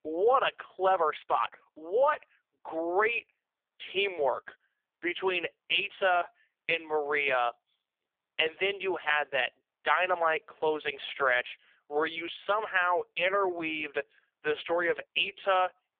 What a clever spot. What great teamwork between Ata and Maria. And then you had that dynamite closing stretch where you somehow interweaved the story of Ata